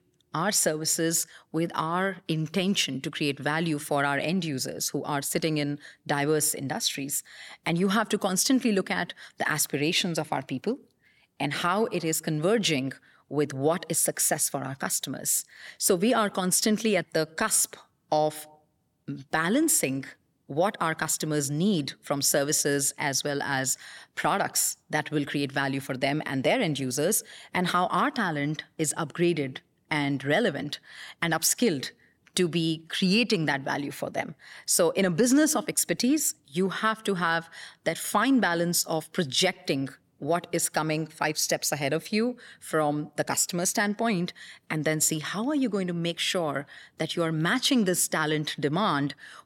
our services with our intention to create value for our end users who are sitting in diverse industries? And you have to constantly look at the aspirations of our people and how it is converging with what is success for our customers. So we are constantly at the cusp of balancing. What our customers need from services as well as products that will create value for them and their end users and how our talent is upgraded and relevant and upskilled to be creating that value for them. So in a business of expertise, you have to have that fine balance of projecting what is coming five steps ahead of you from the customer standpoint? And then see how are you going to make sure that you are matching this talent demand